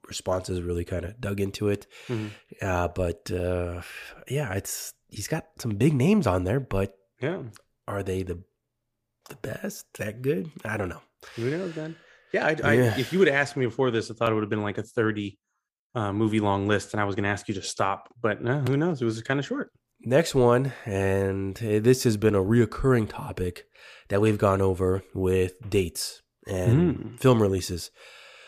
responses really kind of dug into it mm-hmm. uh but uh yeah it's he's got some big names on there but yeah are they the the best Is that good i don't know who knows then yeah, I, I, yeah if you would ask me before this i thought it would have been like a 30 uh movie long list and i was going to ask you to stop but uh, who knows it was kind of short Next one, and this has been a reoccurring topic that we've gone over with dates and mm. film releases.